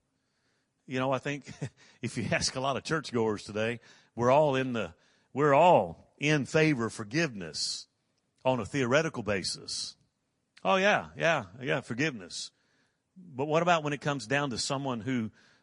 You know, I think if you ask a lot of churchgoers today, we're all in the we're all in favor of forgiveness on a theoretical basis oh yeah yeah yeah forgiveness but what about when it comes down to someone who